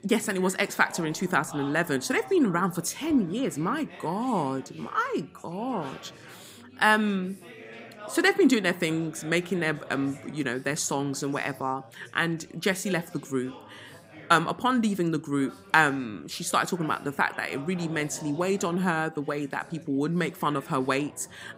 yes, and it was X Factor in 2011. So they've been around for 10 years. My God, my God. Um, so they've been doing their things, making their, um, you know, their songs and whatever. And Jessie left the group. Um, upon leaving the group, um, she started talking about the fact that it really mentally weighed on her, the way that people would make fun of her weight